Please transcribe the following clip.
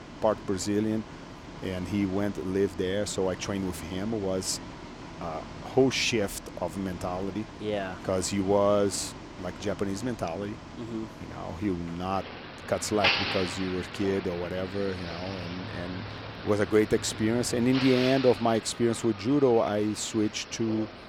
part Brazilian and he went to live there so I trained with him it was a whole shift of mentality. Yeah. Because he was like Japanese mentality. hmm You know, he would not cut slack because you were a kid or whatever, you know, and, and, was a great experience and in the end of my experience with judo i switched to